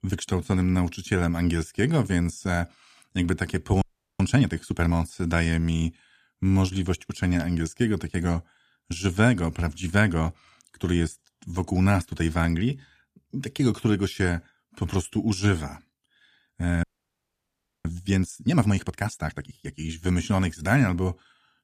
wykształconym nauczycielem angielskiego, więc jakby takie połączenie tych supermocy daje mi możliwość uczenia angielskiego takiego żywego, prawdziwego, który jest wokół nas tutaj w Anglii. Takiego, którego się po prostu używa. E, więc nie ma w moich podcastach takich jakichś wymyślonych zdań albo